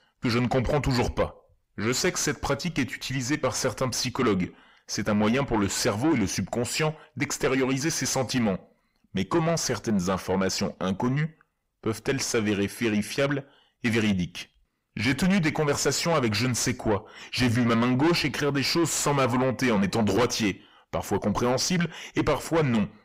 que je ne comprends toujours pas. Je sais que cette pratique est utilisée par certains psychologues. C'est un moyen pour le cerveau et le subconscient d'extérioriser ses sentiments. Mais comment certaines informations inconnues peuvent-elles s'avérer vérifiables et véridiques J'ai tenu des conversations avec je ne sais quoi. J'ai vu ma main gauche écrire des choses sans ma volonté, en étant droitier, parfois compréhensible et parfois non.